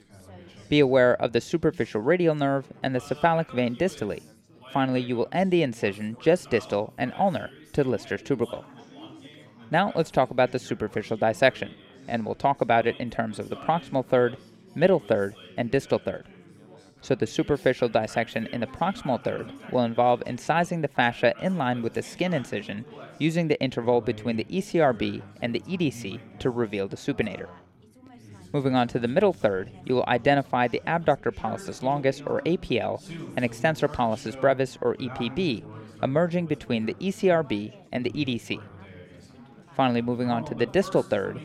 be aware of the superficial radial nerve and the cephalic vein distally finally you will end the incision just distal and ulnar to the lister's tubercle now let's talk about the superficial dissection and we'll talk about it in terms of the proximal third middle third and distal third so the superficial dissection in the proximal third will involve incising the fascia in line with the skin incision using the interval between the ecrb and the edc to reveal the supinator Moving on to the middle third, you will identify the abductor pollicis longus or APL and extensor pollicis brevis or EPB emerging between the ECRB and the EDC. Finally, moving on to the distal third,